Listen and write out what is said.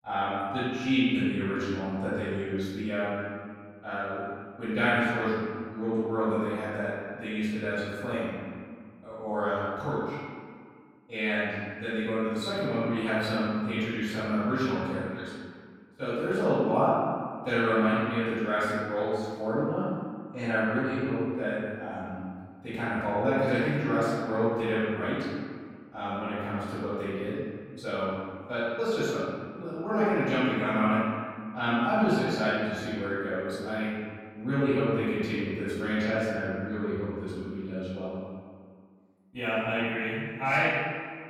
um, the Jeep in the original that they use the um, uh, when dinosaurs ruled the world, and they had that they used it as a flame or, or a torch. And then they go into the second one where you have some. They introduce some original characters. So there's a lot that it reminded me of the Jurassic World's formula, and I really hope that um, they kind of follow that because I think Jurassic World did it right um, when it comes to what they did. So, but let's just hope we're not going to jump the gun on it. Um, I'm just excited to see where it goes, and I really hope they continue with this franchise, and I really hope this movie does well. Yeah, I agree. I.